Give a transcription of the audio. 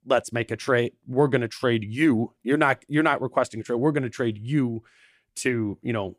Let's make a trade. We're going to trade you. You're not, you're not requesting a trade. We're going to trade you to, you know,